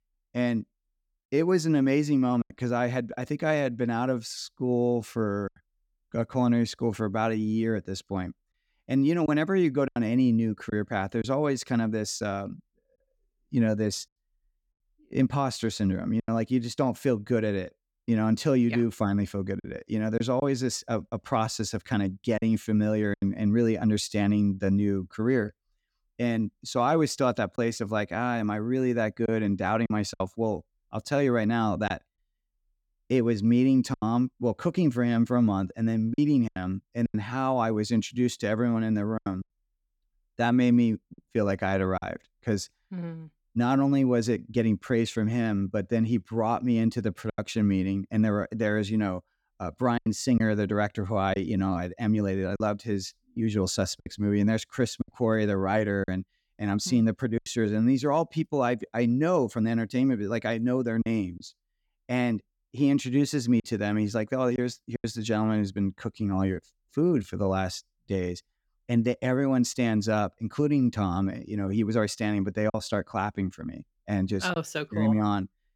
and it was an amazing moment because I had—I think I had been out of school for a culinary school for about a year at this point. And you know, whenever you go down any new career path, there's always kind of this—you um, know—this imposter syndrome. You know, like you just don't feel good at it, you know, until you yeah. do finally feel good at it. You know, there's always this a, a process of kind of getting familiar and, and really understanding the new career. And so I was still at that place of like, ah, am I really that good and doubting myself? Well, I'll tell you right now that it was meeting Tom, well, cooking for him for a month and then meeting him, and then how I was introduced to everyone in the room that made me feel like I had arrived. Because mm-hmm. not only was it getting praise from him, but then he brought me into the production meeting. And there were, there is, you know, uh, Brian Singer, the director who I, you know, I emulated. I loved his usual suspects movie and there's Chris Macquarie the writer and and I'm seeing the producers and these are all people I I know from the entertainment like I know their names and he introduces me to them he's like oh here's here's the gentleman who's been cooking all your food for the last days and they, everyone stands up including Tom you know he was already standing but they all start clapping for me and just oh, so cool. me on